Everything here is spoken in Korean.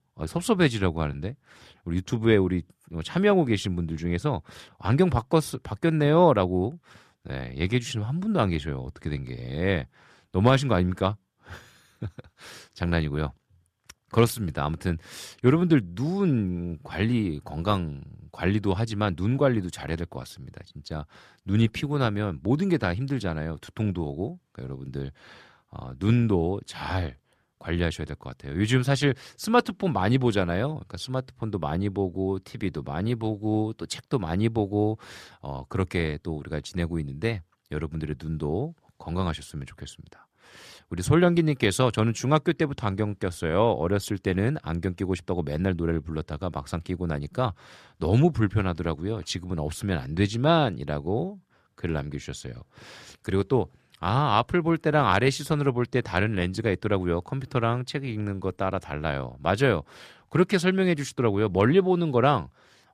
아, 섭섭해지려고 하는데, 우리 유튜브에 우리 참여하고 계신 분들 중에서, 안경 바꿨, 바뀌었네요. 라고, 네, 얘기해주시는 한 분도 안 계셔요. 어떻게 된 게. 너무하신 거 아닙니까? 장난이고요. 그렇습니다. 아무튼, 여러분들, 눈 관리, 건강 관리도 하지만, 눈 관리도 잘 해야 될것 같습니다. 진짜, 눈이 피곤하면 모든 게다 힘들잖아요. 두통도 오고, 그러니까 여러분들, 어, 눈도 잘, 관리하셔야 될것 같아요. 요즘 사실 스마트폰 많이 보잖아요. 그니까 스마트폰도 많이 보고, TV도 많이 보고, 또 책도 많이 보고 어 그렇게 또 우리가 지내고 있는데 여러분들의 눈도 건강하셨으면 좋겠습니다. 우리 솔영기님께서 저는 중학교 때부터 안경 꼈어요. 어렸을 때는 안경 끼고 싶다고 맨날 노래를 불렀다가 막상 끼고 나니까 너무 불편하더라고요. 지금은 없으면 안 되지만이라고 글을 남겨주셨어요. 그리고 또. 아, 앞을 볼 때랑 아래 시선으로 볼때 다른 렌즈가 있더라고요. 컴퓨터랑 책 읽는 거 따라 달라요. 맞아요. 그렇게 설명해 주시더라고요. 멀리 보는 거랑,